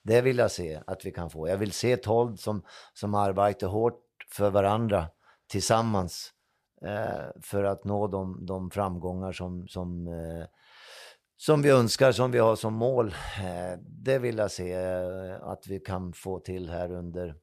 det vill jag se att vi kan få. Jag vill se ett håll som, som arbetar hårt för varandra tillsammans. Eh, för att nå de, de framgångar som... som eh, som vi önskar, som vi har som mål. Det vill jag se att vi kan få till här under,